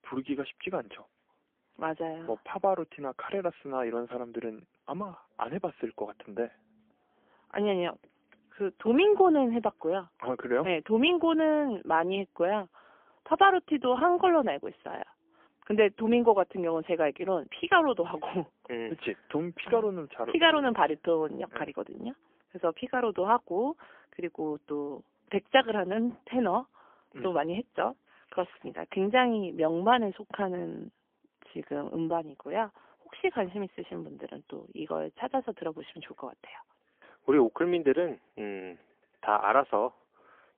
부르기가 쉽지가 않죠. 맞아요. 뭐 파바로티나 카레라스나 이런 사람들은 아마 안해 봤을 것 같은데. 아니 아니요. 그 도밍고는 해봤고요. 아 그래요? 네, 도밍고는 많이 했고요. 파바로티도 한 걸로 알고 있어요. 근데 도밍고 같은 경우는 제가 알기로는 피가로도 하고. 음. 그렇 피가로는, 아, 피가로는 잘. 피가로는 바리톤 역할이거든요. 그래서 피가로도 하고 그리고 또 백작을 하는 테너도 음. 많이 했죠. 그렇습니다. 굉장히 명반에 속하는 지금 음반이고요. 혹시 관심 있으신 분들은 또 이걸 찾아서 들어보시면 좋을 것 같아요. 우리 오클민들은 음, 다 알아서